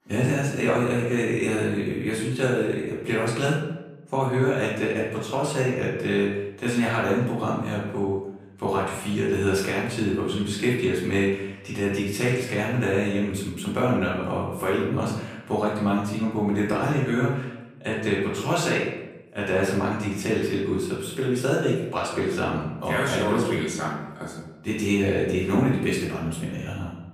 Ja, det er altså, jeg jeg, jeg, jeg, synes, jeg, jeg, bliver også glad for at høre, at, at, på trods af, at det er sådan, jeg har et andet program her på, på, Radio 4, der hedder Skærmtid, hvor vi sådan beskæftiger os med de der digitale skærme, der er hjemme, som, som børnene og, og forældrene også bruger rigtig mange timer på, men det er dejligt at høre, at, at på trods af, at der er så mange digitale tilbud, så spiller vi stadigvæk brætspil sammen. Og det er jo sjovt sammen. Altså. Det, det, det, er, nogle af de bedste barndomsminder, jeg har.